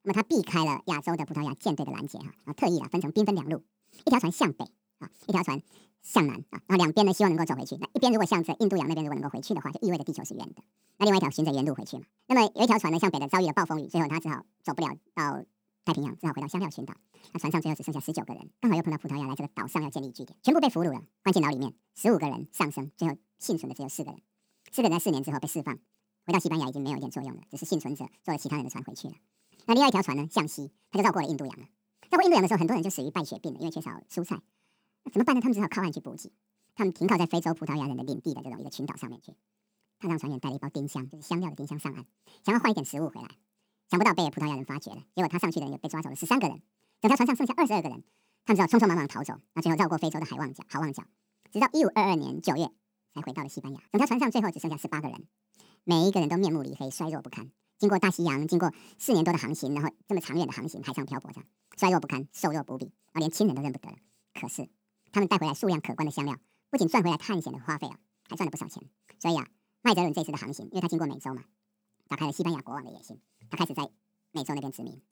那么他避开了亚洲的葡萄牙舰队的拦截哈，然后特意的分成兵分两路，一条船向北啊，一条船。向南啊，然后两边呢，希望能够走回去。那一边如果向着印度洋那边如果能够回去的话，就意味着地球是圆的。那另外一条循着原路回去嘛。那么有一条船呢，向北的遭遇了暴风雨，最后他只好走不了到太平洋，只好回到香料群岛。那船上最后只剩下十九个人，刚好又碰到葡萄牙来这个岛上要建立据点，全部被俘虏了，关进牢里面。十五个人上升，最后幸存的只有四个人。四个人在四年之后被释放，回到西班牙已经没有一点作用了，只是幸存者坐了其他人的船回去了。那另外一条船呢，向西，它就绕过了印度洋了。绕过印度洋的时候，很多人就死于败血病了，因为缺少蔬菜。那怎么办呢？他们只好靠岸去补给。他们停靠在非洲葡萄牙人的领地的这种一个群岛上面去，他让船员带了一包丁香，就是香料的丁香上岸，想要换一点食物回来，想不到被葡萄牙人发觉了，结果他上去的人又被抓走了十三个人，整条船上剩下二十二个人，他们只好匆匆忙忙逃走，那最后绕过非洲的海旺角、好望角，直到一五二二年九月才回到了西班牙。整条船上最后只剩下十八个人，每一个人都面目里黑、衰弱不堪。经过大西洋，经过四年多的航行，然后这么长远的航行，海上漂泊这样，衰弱不堪、瘦弱无比，连亲人都认不得了。可是他们带回来数量可观的香料，不仅赚回来探险的花费哦，还赚了不少钱。所以啊。麦哲伦这一次的航行，因为他经过美洲嘛，打开了西班牙国王的野心，他开始在美洲那边殖民